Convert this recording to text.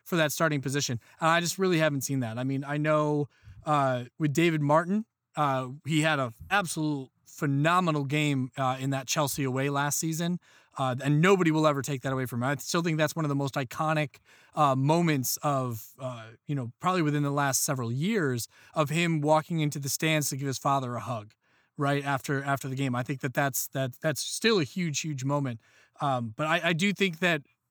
For that starting position. And I just really haven't seen that. I mean, I know uh, with David Martin, uh, he had an absolute phenomenal game uh, in that Chelsea away last season. Uh, and nobody will ever take that away from him. I still think that's one of the most iconic uh, moments of uh, you know, probably within the last several years, of him walking into the stands to give his father a hug, right? After after the game. I think that that's that that's still a huge, huge moment. Um, but I, I do think that.